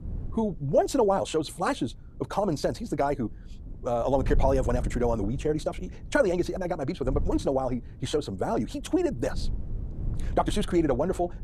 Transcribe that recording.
who once in a while shows flashes of common sense. He's the guy who, uh, along with Pierre Polyev, went after Trudeau on the We Charity stuff. He, Charlie Angus, he, I, mean, I got my beeps with him, but once in a while he, he shows some value. He tweeted this Dr. Seuss created a wonderful,